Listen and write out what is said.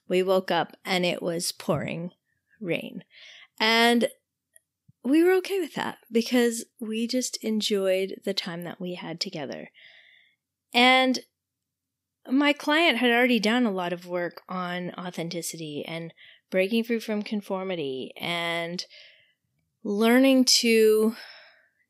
we woke up and it was pouring rain. And we were okay with that because we just enjoyed the time that we had together. And my client had already done a lot of work on authenticity and breaking free from conformity and learning to